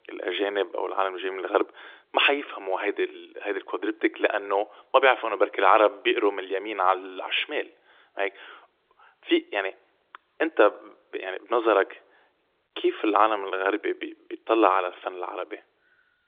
او العالم جاي من الغرب ما حيفهموا هيدي هيدي الكوادربتك لانه ما بيعرفوا انه برك العرب بيقروا من اليمين على الشمال هيك في يعني انت يعني بنظرك كيف العالم الغربي بيطلع على الفن العربي؟